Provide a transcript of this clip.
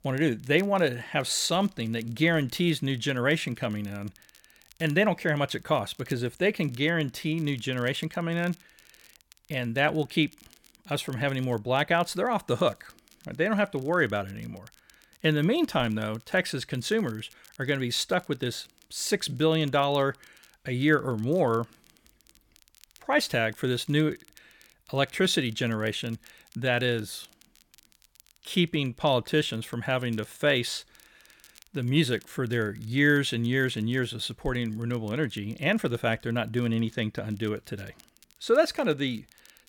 want to do. They want to have something that guarantees new generation coming in, and they don't care how much it costs, because if they can guarantee new generation coming in, and that will keep us from having more blackouts they're off the hook right? they don't have to worry about it anymore in the meantime though texas consumers are going to be stuck with this $6 billion a year or more price tag for this new electricity generation that is keeping politicians from having to face the music for their years and years and years of supporting renewable energy and for the fact they're not doing anything to undo it today so that's kind of the